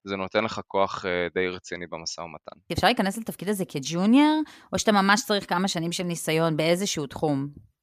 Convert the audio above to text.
זה נותן לך כוח די רציני במשא ומתן. אפשר להיכנס לתפקיד הזה כג'וניור, או שאתה ממש צריך כמה שנים של ניסיון באיזשהו תחום?